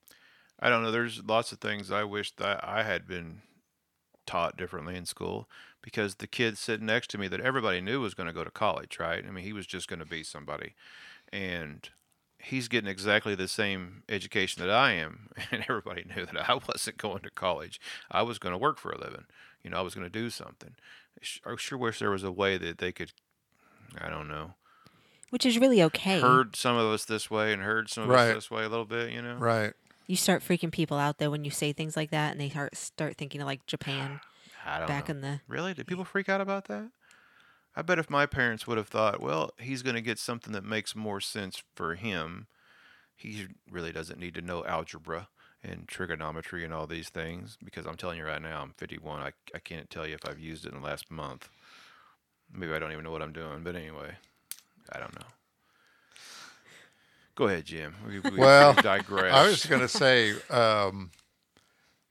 i don't know there's lots of things i wish that i had been Taught differently in school because the kid sitting next to me that everybody knew was going to go to college, right? I mean, he was just going to be somebody. And he's getting exactly the same education that I am. And everybody knew that I wasn't going to college. I was going to work for a living. You know, I was going to do something. I sure wish there was a way that they could, I don't know, which is really okay. Heard some of us this way and heard some of right. us this way a little bit, you know? Right. You start freaking people out though when you say things like that and they start start thinking of like Japan I don't back know. in the Really? Did people freak out about that? I bet if my parents would have thought, "Well, he's going to get something that makes more sense for him. He really doesn't need to know algebra and trigonometry and all these things because I'm telling you right now, I'm 51. I, I can't tell you if I've used it in the last month. Maybe I don't even know what I'm doing, but anyway, I don't know go ahead jim we, well digress. i was going to say um,